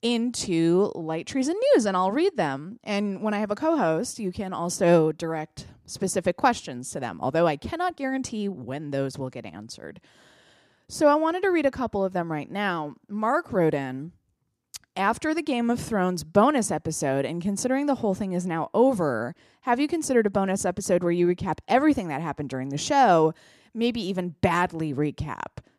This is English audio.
into Light Trees and News, and I'll read them. And when I have a co host, you can also direct specific questions to them, although I cannot guarantee when those will get answered. So I wanted to read a couple of them right now. Mark wrote in After the Game of Thrones bonus episode, and considering the whole thing is now over, have you considered a bonus episode where you recap everything that happened during the show, maybe even badly recap?